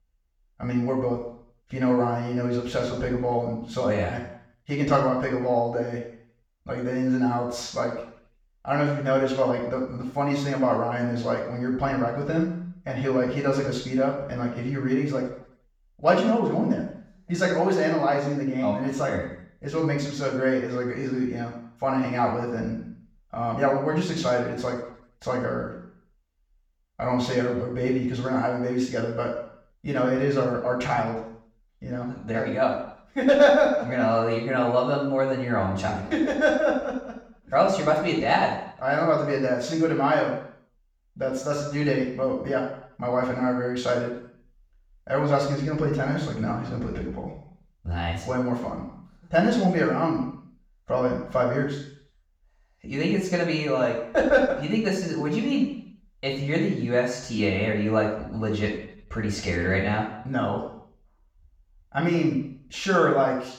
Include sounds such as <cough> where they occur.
I mean, we're both, if you know Ryan, you know, he's obsessed with pickleball. And so oh, yeah. I, he can talk about pickleball all day, like the ins and outs. Like, I don't know if you've noticed, but like the, the funniest thing about Ryan is like when you're playing rec with him. And he like, he does like a speed up. And like, if you read it, he's like, why'd you know I was going there? He's like always analyzing the game. Oh, and it's like, sure. it's what makes him so great. It's like, he's you know, fun to hang out with. And um, yeah, we're just excited. It's like, it's like our, I don't want to say our, our baby because we're not having babies together, but you know, it is our, our child, you know? There you go. <laughs> you're going to, you're going to love them more than your own child. <laughs> Carlos, you're about to be a dad. I am about to be a dad. Cinco de Mayo. That's, that's the due date. But yeah. My wife and I are very excited. Everyone's asking, is he going to play tennis? Like, no, he's going to play pickleball. Nice. Way more fun. Tennis won't be around probably in five years. You think it's going to be like, <laughs> do you think this is, would you be, if you're the USTA, are you like legit pretty scared right now? No. I mean, sure, like